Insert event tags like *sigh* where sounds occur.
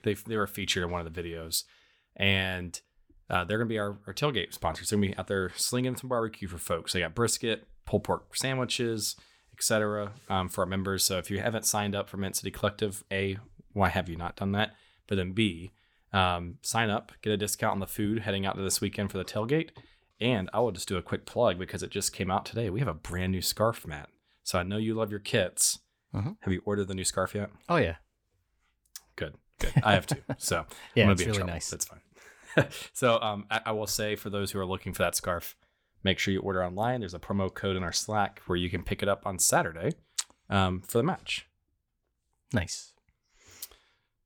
they they were featured in one of the videos and. Uh, they're going to be our, our tailgate sponsors. They're going to be out there slinging some barbecue for folks. They so got brisket, pulled pork sandwiches, etc. cetera, um, for our members. So if you haven't signed up for Mint City Collective, A, why have you not done that? But then B, um, sign up, get a discount on the food heading out to this weekend for the tailgate. And I will just do a quick plug because it just came out today. We have a brand new scarf, Matt. So I know you love your kits. Mm-hmm. Have you ordered the new scarf yet? Oh, yeah. Good. Good. I have two. *laughs* so yeah, it to be in really nice. It's fine. So um I, I will say for those who are looking for that scarf, make sure you order online. There's a promo code in our Slack where you can pick it up on Saturday um for the match. Nice.